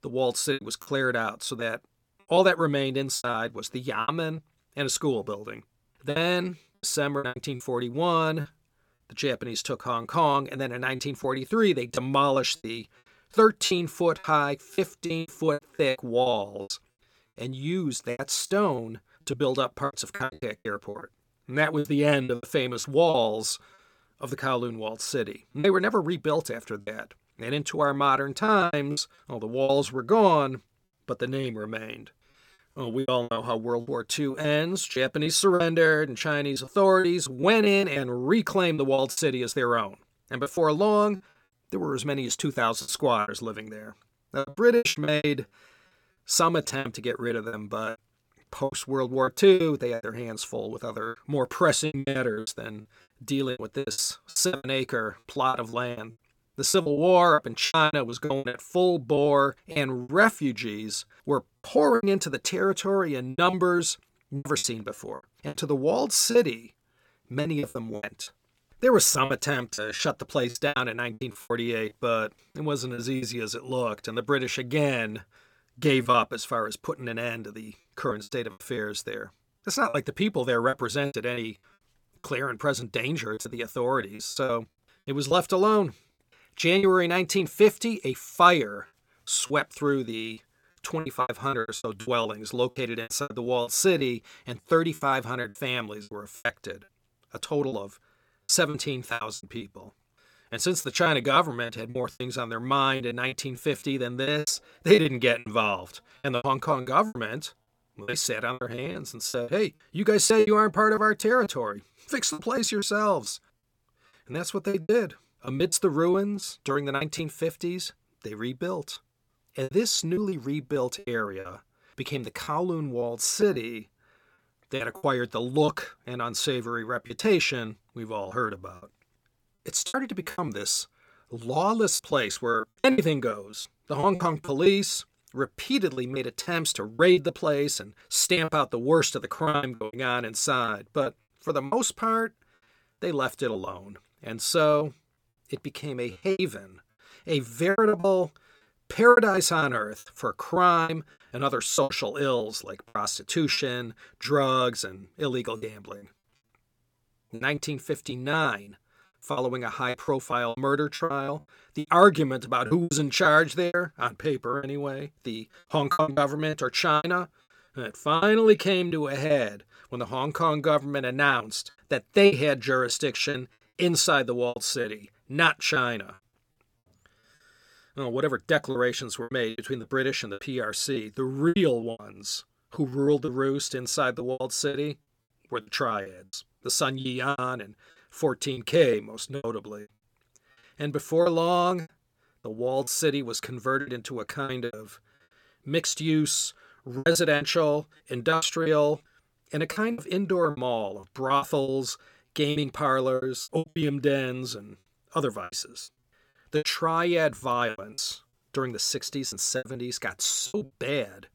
the walled city was cleared out so that all that remained inside was the yamen and a school building then december 1941 the japanese took hong kong and then in 1943 they demolished the 13 foot high 15 foot thick walls and used that stone to build up parts of kai tak airport. and that was the end of the famous walls of the kowloon walled city. And they were never rebuilt after that. and into our modern times, all well, the walls were gone, but the name remained. Well, we all know how world war ii ends. japanese surrendered and chinese authorities went in and reclaimed the walled city as their own. and before long, there were as many as 2,000 squatters living there. now, the british made. Some attempt to get rid of them, but post World War II, they had their hands full with other more pressing matters than dealing with this seven acre plot of land. The Civil War up in China was going at full bore, and refugees were pouring into the territory in numbers never seen before. And to the walled city, many of them went. There was some attempt to shut the place down in 1948, but it wasn't as easy as it looked, and the British again. Gave up as far as putting an end to the current state of affairs there. It's not like the people there represented any clear and present danger to the authorities, so it was left alone. January 1950, a fire swept through the 2,500 or so dwellings located inside the walled city, and 3,500 families were affected, a total of 17,000 people. And since the China government had more things on their mind in 1950 than this, they didn't get involved. And the Hong Kong government, well, they sat on their hands and said, hey, you guys said you aren't part of our territory. Fix the place yourselves. And that's what they did. Amidst the ruins during the 1950s, they rebuilt. And this newly rebuilt area became the Kowloon Walled City that acquired the look and unsavory reputation we've all heard about. It started to become this lawless place where anything goes. The Hong Kong police repeatedly made attempts to raid the place and stamp out the worst of the crime going on inside, but for the most part, they left it alone. And so it became a haven, a veritable paradise on earth for crime and other social ills like prostitution, drugs, and illegal gambling. In 1959, following a high profile murder trial, the argument about who was in charge there, on paper anyway, the Hong Kong government or China, it finally came to a head when the Hong Kong government announced that they had jurisdiction inside the Walled City, not China. Well, whatever declarations were made between the British and the PRC, the real ones who ruled the roost inside the Walled City were the triads, the Sun Yiyan and 14K, most notably. And before long, the walled city was converted into a kind of mixed use, residential, industrial, and a kind of indoor mall of brothels, gaming parlors, opium dens, and other vices. The triad violence during the 60s and 70s got so bad